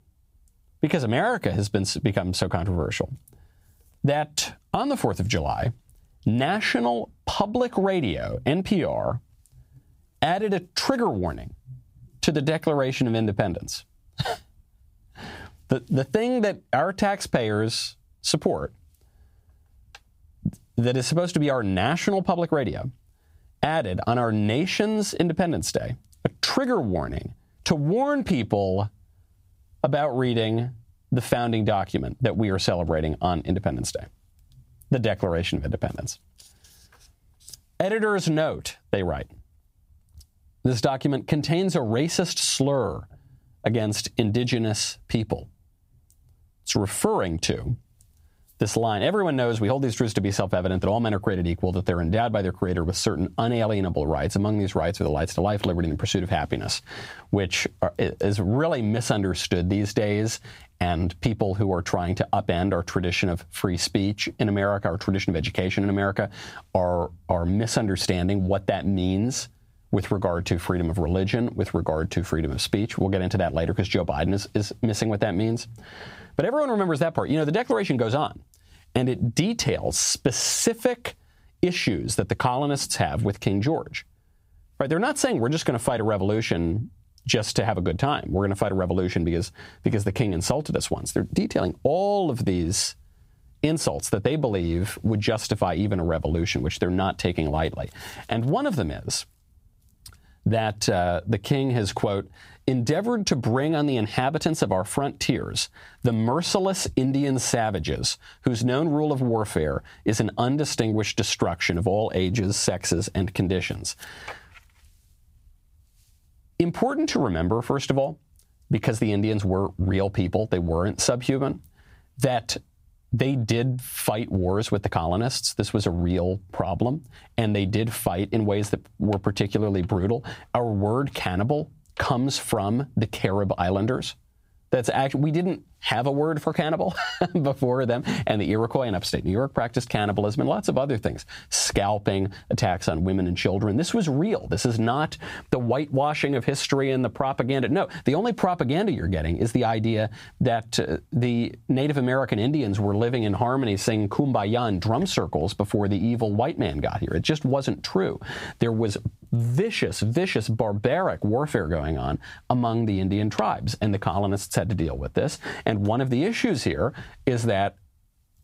because America has been, become so controversial, that on the Fourth of July, National Public Radio, NPR, added a trigger warning to the Declaration of Independence. the, the thing that our taxpayers support that is supposed to be our national public radio added on our nation's Independence Day a trigger warning. To warn people about reading the founding document that we are celebrating on Independence Day, the Declaration of Independence. Editors note, they write, this document contains a racist slur against indigenous people. It's referring to this line Everyone knows we hold these truths to be self evident that all men are created equal, that they're endowed by their Creator with certain unalienable rights. Among these rights are the rights to life, liberty, and the pursuit of happiness which are, is really misunderstood these days, and people who are trying to upend our tradition of free speech in america, our tradition of education in america, are, are misunderstanding what that means with regard to freedom of religion, with regard to freedom of speech. we'll get into that later, because joe biden is, is missing what that means. but everyone remembers that part. you know, the declaration goes on, and it details specific issues that the colonists have with king george. All right? they're not saying we're just going to fight a revolution. Just to have a good time. We're going to fight a revolution because, because the king insulted us once. They're detailing all of these insults that they believe would justify even a revolution, which they're not taking lightly. And one of them is that uh, the king has, quote, endeavored to bring on the inhabitants of our frontiers the merciless Indian savages whose known rule of warfare is an undistinguished destruction of all ages, sexes, and conditions important to remember first of all because the indians were real people they weren't subhuman that they did fight wars with the colonists this was a real problem and they did fight in ways that were particularly brutal our word cannibal comes from the carib islanders that's actually we didn't have a word for cannibal before them and the iroquois in upstate new york practiced cannibalism and lots of other things scalping attacks on women and children this was real this is not the whitewashing of history and the propaganda no the only propaganda you're getting is the idea that uh, the native american indians were living in harmony singing kumbaya in drum circles before the evil white man got here it just wasn't true there was Vicious, vicious, barbaric warfare going on among the Indian tribes, and the colonists had to deal with this. And one of the issues here is that